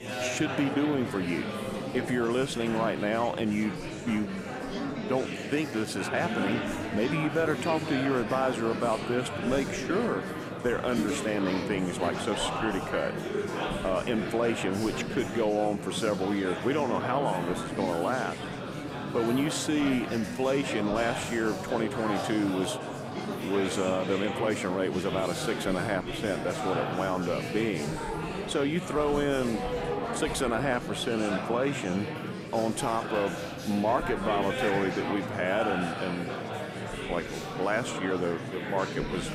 should be doing for you if you're listening right now and you you don't think this is happening maybe you better talk to your advisor about this to make sure they're understanding things like social security cuts uh, inflation, which could go on for several years, we don't know how long this is going to last, but when you see inflation last year of twenty twenty two was was uh, the inflation rate was about a six and a half percent that's what it wound up being. So you throw in six and a half percent inflation on top of market volatility that we've had and and like last year the, the market was